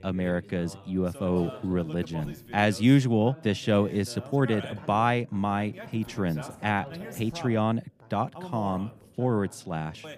America's UFO Religion. As usual, this show is supported by my patrons at patreon.com. Forward slash